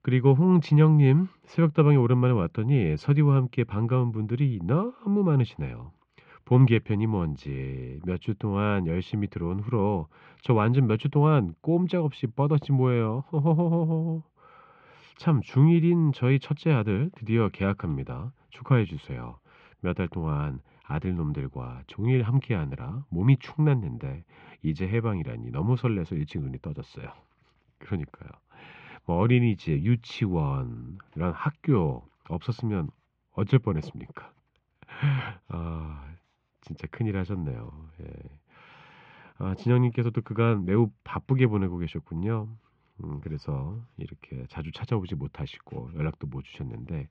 그리고 홍진영님 새벽다방에 오랜만에 왔더니 서디와 함께 반가운 분들이 너무 많으시네요. 봄 개편이 뭔지 몇주 동안 열심히 들어온 후로 저 완전 몇주 동안 꼼짝없이 뻗었지 뭐예요. 호호호호호. 참 중일인 저희 첫째 아들 드디어 개학합니다. 축하해 주세요. 몇달 동안 아들 놈들과 종일 함께하느라 몸이 축났는데 이제 해방이라니 너무 설레서 일찍 눈이 떠졌어요. 그러니까요. 뭐 어린이집, 유치원 이런 학교 없었으면 어쩔 뻔했습니까? 아 진짜 큰일 하셨네요. 예. 아 진영님께서도 그간 매우 바쁘게 보내고 계셨군요. 음, 그래서 이렇게 자주 찾아오지 못하시고 연락도 못 주셨는데